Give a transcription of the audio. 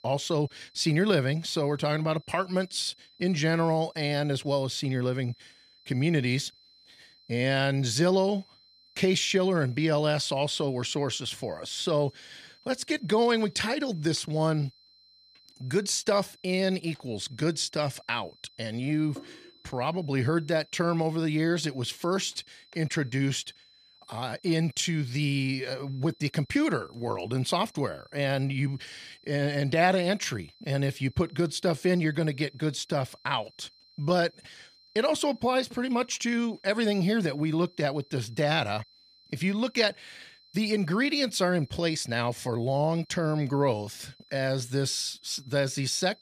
also senior living. So, we're talking about apartments in general and as well as senior living communities. And Zillow, Case Schiller, and BLS also were sources for us. So, let's get going. We titled this one Good Stuff In Equals Good Stuff Out. And you've probably heard that term over the years, it was first introduced. Uh, into the uh, with the computer world and software and you and, and data entry and if you put good stuff in you're going to get good stuff out but it also applies pretty much to everything here that we looked at with this data if you look at the ingredients are in place now for long term growth as this as these